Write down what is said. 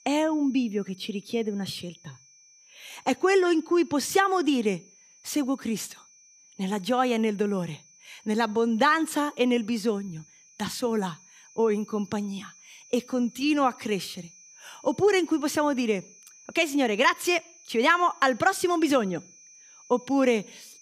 è un bivio che ci richiede una scelta. È quello in cui possiamo dire, seguo Cristo, nella gioia e nel dolore, nell'abbondanza e nel bisogno, da sola o in compagnia e continuo a crescere. Oppure in cui possiamo dire, ok Signore, grazie, ci vediamo al prossimo bisogno. Oppure